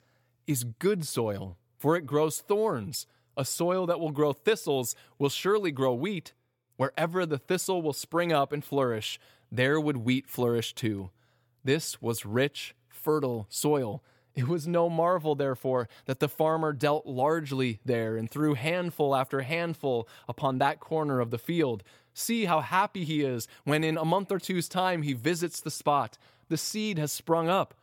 is good soil, for it grows thorns. A soil that will grow thistles will surely grow wheat. Wherever the thistle will spring up and flourish, there would wheat flourish too. This was rich, fertile soil. It was no marvel, therefore, that the farmer dealt largely there and threw handful after handful upon that corner of the field. See how happy he is when in a month or two's time he visits the spot. The seed has sprung up.